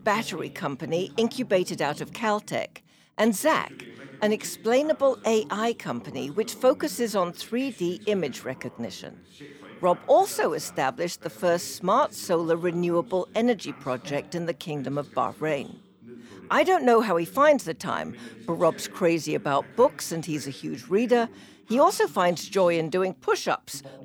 battery company incubated out of Caltech. And Zach, an explainable AI company which focuses on 3D image recognition. Rob also established the first smart solar renewable energy project in the Kingdom of Bahrain. I don't know how he finds the time, but Rob's crazy about books and he's a huge reader. He also finds joy in doing push ups